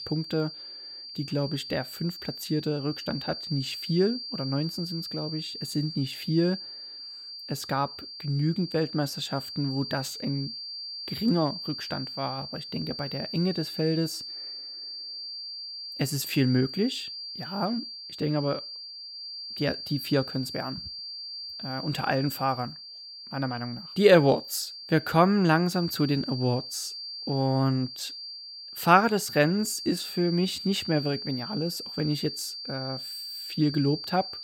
Punkte die, glaube ich, der fünf platzierte Rückstand hat. Nicht viel, oder 19 sind es, glaube ich. Es sind nicht viel. Es gab genügend Weltmeisterschaften, wo das ein geringer Rückstand war. Aber ich denke, bei der Enge des Feldes es ist viel möglich. Ja, ich denke aber, die, die vier können es werden. Äh, unter allen Fahrern, meiner Meinung nach. Die Awards. Wir kommen langsam zu den Awards. Und... Fahrer des Rennens ist für mich nicht mehr wirklich geniales, auch wenn ich jetzt äh, viel gelobt habe.